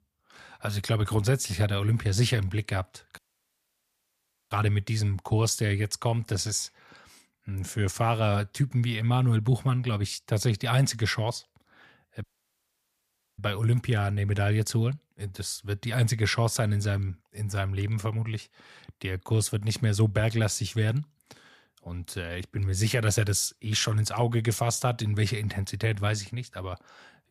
Also ich glaube, grundsätzlich hat der Olympia sicher im Blick gehabt, gerade mit diesem Kurs, der jetzt kommt, das ist... Für Fahrertypen wie Emanuel Buchmann, glaube ich, tatsächlich die einzige Chance, bei Olympia eine Medaille zu holen. Das wird die einzige Chance sein in seinem, in seinem Leben, vermutlich. Der Kurs wird nicht mehr so berglastig werden. Und äh, ich bin mir sicher, dass er das eh schon ins Auge gefasst hat. In welcher Intensität weiß ich nicht. Aber